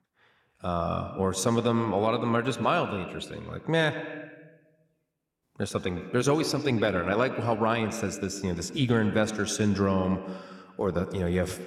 Uh, or some of them, a lot of them are just mildly interesting, like meh. There's something, there's always something better. And I like how Ryan says this, you know, this eager investor syndrome, or that you know, you have